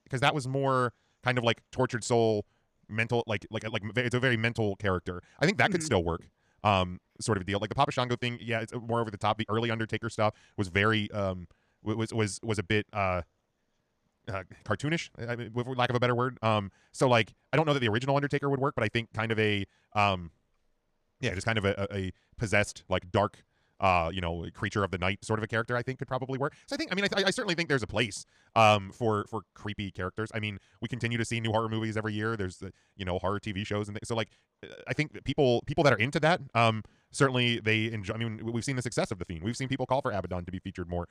that was more kind of like tortured soul mental like like like it's a very mental character i think that could still work um sort of a deal like the papa shango thing yeah it's more over the top the early undertaker stuff was very um was was was a bit uh uh cartoonish I, I, with lack of a better word um so like I don't know that the original Undertaker would work, but I think kind of a, um, yeah, just kind of a a, a possessed, like dark, uh, you know, creature of the night sort of a character. I think could probably work. So I think, I mean, I th- I, I certainly think there's a place um, for for creepy characters. I mean, we continue to see new horror movies every year. There's uh, you know horror TV shows and th- so like. I think people people that are into that um, certainly they enjoy. I mean, we've seen the success of the fiend. We've seen people call for Abaddon to be featured more